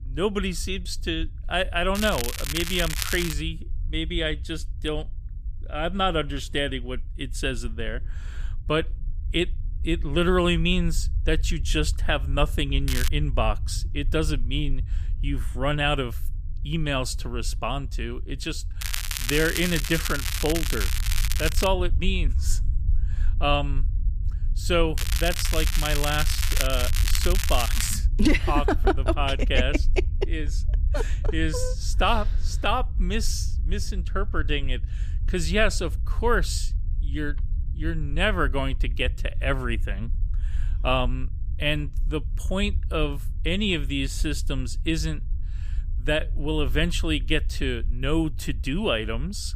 nobody seems to I, I don't know maybe i'm crazy maybe i just don't i'm not understanding what it says in there but it it literally means that you just have nothing in your inbox it doesn't mean you've run out of emails to respond to it just they're in a different folder that's all it means. Um, so that's like my last uh, soapbox talk for the okay. podcast is, is stop stop mis- misinterpreting it because yes, of course you're you're never going to get to everything, um, and the point of any of these systems isn't that we'll eventually get to no to do items